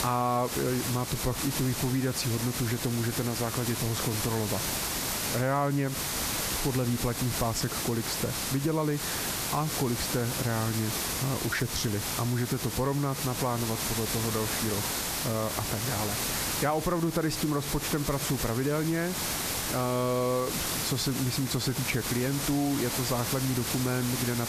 A má to pak i tu vypovídací hodnotu, že to můžete na základě toho zkontrolovat reálně. Podle výplatních pásek, kolik jste vydělali, a kolik jste reálně ušetřili. A můžete to porovnat, naplánovat podle toho další rok. A tak dále. Já opravdu tady s tím rozpočtem pracuji pravidelně. Co, si, myslím, co se týče klientů, je to základní dokument, kde na